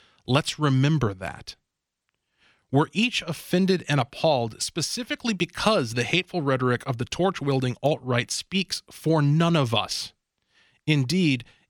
Let's remember that. We're each offended and appalled specifically because the hateful rhetoric of the torch wielding alt right speaks for none of us. Indeed,